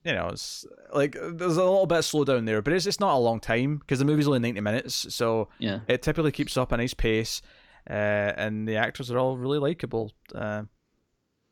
you know, it's like there's a little bit slow down there, but it's it's not a long time because the movie's only ninety minutes, so yeah. it typically keeps up a nice pace. Uh, and the actors are all really likable.